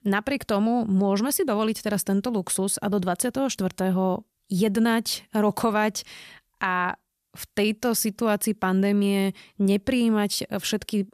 Napriek tomu môžeme si dovoliť teraz tento luxus a do 24 jednať, rokovať a v tejto situácii pandémie nepríjimať všetky